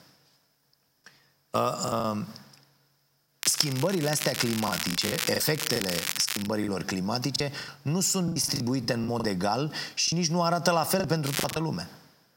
uh. Schimbările astea climatice, efectele schimbărilor climatice, nu sunt distribuite în mod egal și nici nu arată la fel pentru toată lumea.